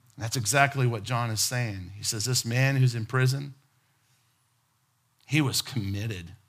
That's exactly what John is saying. He says this man who's in prison he was committed.